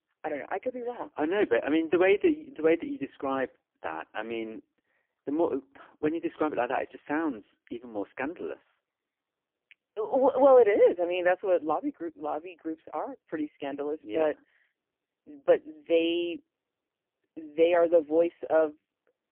i don't know i could be wrong i know but i mean the way that you, the way that you describe that i mean the more when you describe it like that it just sounds even more scandalous well, well it is i mean that's what lobby group lobby groups are pretty scandalous yeah. but but they they are the voice of